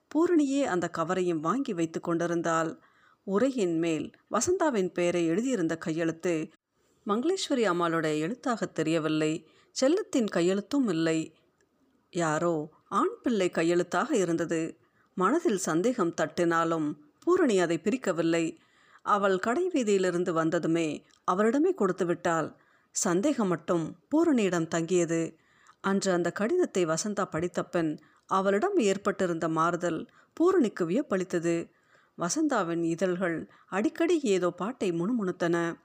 பூரணியே அந்த கவரையும் வாங்கி வைத்து கொண்டிருந்தாள் உரையின் மேல் வசந்தாவின் பெயரை எழுதியிருந்த கையெழுத்து மங்களேஸ்வரி அம்மாளுடைய எழுத்தாக தெரியவில்லை செல்லத்தின் கையெழுத்தும் இல்லை யாரோ ஆண் பிள்ளை கையெழுத்தாக இருந்தது மனதில் சந்தேகம் தட்டினாலும் பூரணி அதை பிரிக்கவில்லை அவள் கடை வீதியிலிருந்து வந்ததுமே அவரிடமே கொடுத்துவிட்டாள் சந்தேகம் மட்டும் பூரணியிடம் தங்கியது அன்று அந்த கடிதத்தை வசந்தா படித்த பெண் அவளிடம் ஏற்பட்டிருந்த மாறுதல் பூரணிக்கு வியப்பளித்தது வசந்தாவின் இதழ்கள் அடிக்கடி ஏதோ பாட்டை முணுமுணுத்தன